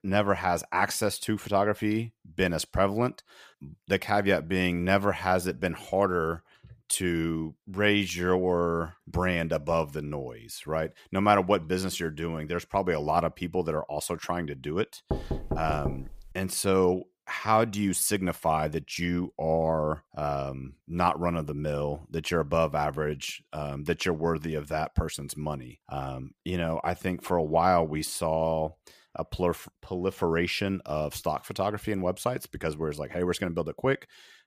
never has access to photography been as prevalent the caveat being never has it been harder to raise your brand above the noise right no matter what business you're doing there's probably a lot of people that are also trying to do it um and so how do you signify that you are um not run of the mill that you're above average um that you're worthy of that person's money um, you know i think for a while we saw a prol- proliferation of stock photography and websites because we're just like hey we're just going to build it quick